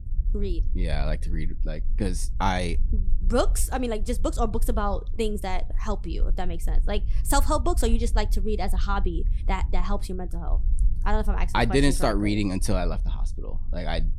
Read. Yeah, I like to read like because I books. I mean like just books or books about things that help you, if that makes sense. Like self help books, or you just like to read as a hobby that that helps your mental health. I don't know if I'm I didn't start reading until I left the hospital. Like I,